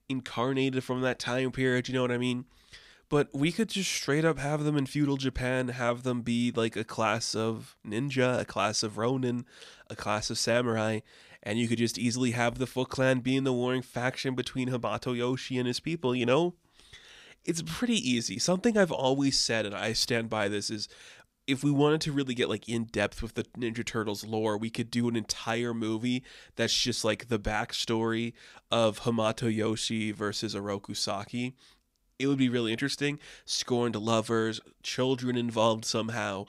incarnated from that time period, you know what I mean? But we could just straight up have them in feudal Japan, have them be like a class of ninja, a class of ronin, a class of samurai. And you could just easily have the Foot Clan being the warring faction between Hamato Yoshi and his people, you know? It's pretty easy. Something I've always said and I stand by this is if we wanted to really get like in depth with the Ninja Turtles lore, we could do an entire movie that's just like the backstory of Hamato Yoshi versus Oroku Saki it would be really interesting scorned lovers children involved somehow